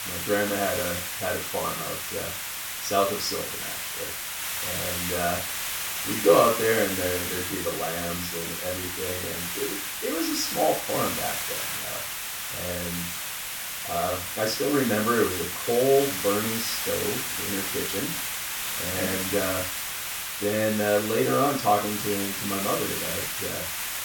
my grandma had a, had a farm out uh, south of Sylvan, actually. And uh, we'd go out there, and there, there'd be the lambs and everything. And it was, it was a small farm back then. Uh, and uh, I still remember it was a coal burning stove in her kitchen. And uh, then uh, later on, talking to, to my mother that uh,